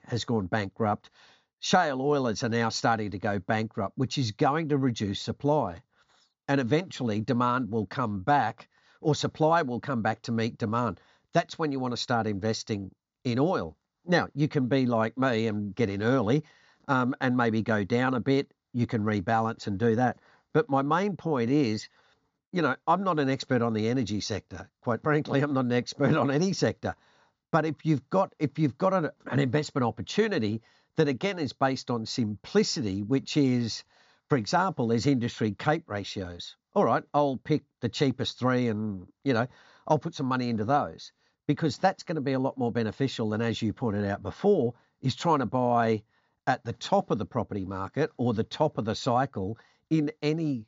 has gone bankrupt. Shale oilers are now starting to go bankrupt, which is going to reduce supply. And eventually, demand will come back or supply will come back to meet demand. That's when you want to start investing in oil. Now, you can be like me and get in early um, and maybe go down a bit. You can rebalance and do that. But my main point is. You know, I'm not an expert on the energy sector. Quite frankly, I'm not an expert on any sector. But if you've got if you've got an an investment opportunity that again is based on simplicity, which is, for example, there's industry cape ratios. All right, I'll pick the cheapest three and you know, I'll put some money into those, because that's going to be a lot more beneficial than as you pointed out before, is trying to buy at the top of the property market or the top of the cycle in any